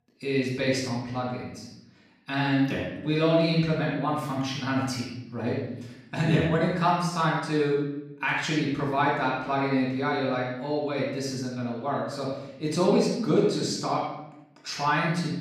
is based on plugins, and yeah. we'll only implement one functionality, right? And yeah. then when it comes time to actually provide that plugin api you're like oh wait this isn't going to work so it's always good to start trying to